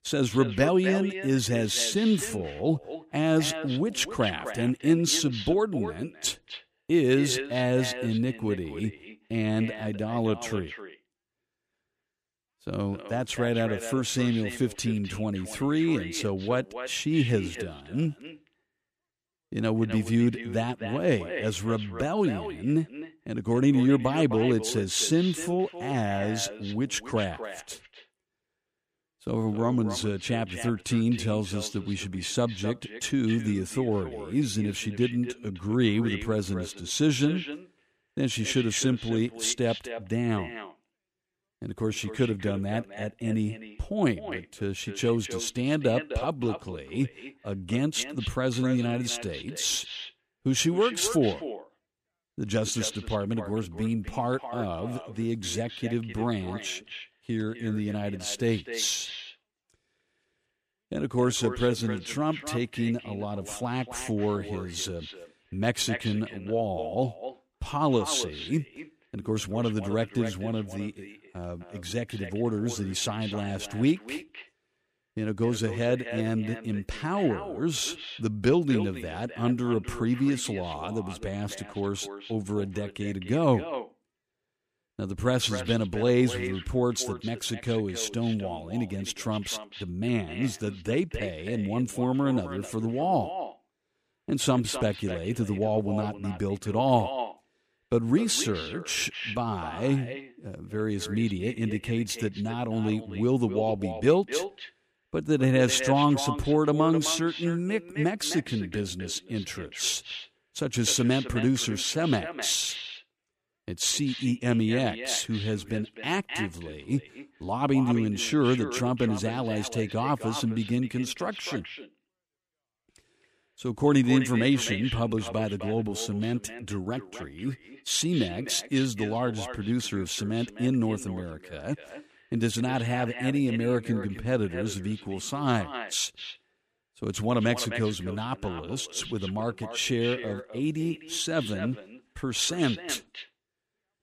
says rebellion is as sinful as witchcraft and insubordinate is as iniquity and idolatry so that's right out of first Samuel fifteen twenty three, and so what she has done, you know, would be viewed that way as rebellion, and according to your Bible it's as sinful as witchcraft. So Romans uh, chapter thirteen tells us that we should be subject to the authorities, and if she didn't agree with the president's decision, then she should have simply stepped down. And of course, she could have done that at any point, but uh, she chose to stand up publicly against the President of the United States, who she works for. The Justice Department, of course, being part of the executive branch here in the United States. And of course, uh, President Trump taking a lot of flack for his uh, Mexican wall policy. And of course, one of the directives, one of the. Uh, executive orders that he signed last week, you know, goes ahead and empowers the building of that under a previous law that was passed, of course, over a decade ago. Now, the press has been ablaze with reports that Mexico is stonewalling against Trump's demands that they pay in one form or another for the wall. And some speculate that the wall will not be built at all. But research by uh, various media indicates that not only will the wall be built but that it has strong support among certain Me- mexican business interests such as cement producer cemex at cemex who has been actively lobbying to ensure that trump and his allies take office and begin construction so, according to the information published by the Global Cement Directory, CMEX is the largest producer of cement in North America and does not have any American competitors of equal size. So, it's one of Mexico's monopolists with a market share of